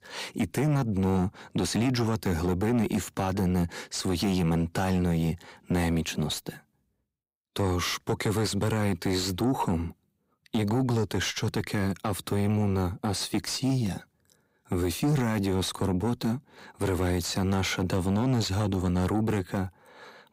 іти на дно, досліджувати глибини і впадини своєї ментальної немічності. Тож, поки ви збираєтесь з духом і гуглите, що таке автоімуна асфіксія, в ефір Радіо Скорбота вривається наша давно не згадувана рубрика